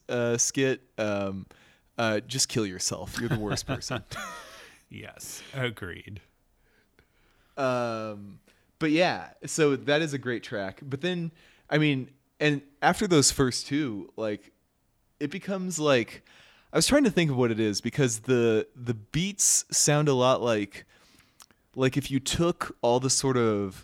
uh, skit, um, uh, just kill yourself. You're the worst person. Yes, agreed. Um, but yeah, so that is a great track. But then I mean, and after those first two, like it becomes like I was trying to think of what it is because the the beats sound a lot like like if you took all the sort of